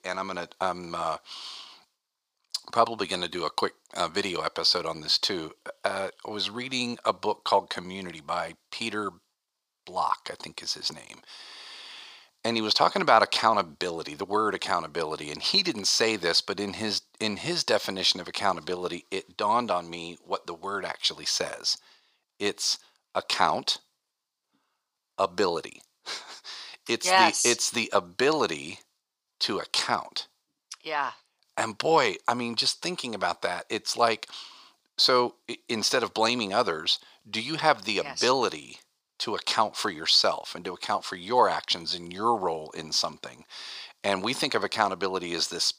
and i'm going to um uh probably going to do a quick uh, video episode on this too. Uh I was reading a book called Community by Peter Block, I think is his name. And he was talking about accountability, the word accountability, and he didn't say this, but in his in his definition of accountability, it dawned on me what the word actually says. It's account ability. it's yes. the it's the ability to account. Yeah. And boy, I mean just thinking about that, it's like so instead of blaming others, do you have the yes. ability to account for yourself and to account for your actions and your role in something? And we think of accountability as this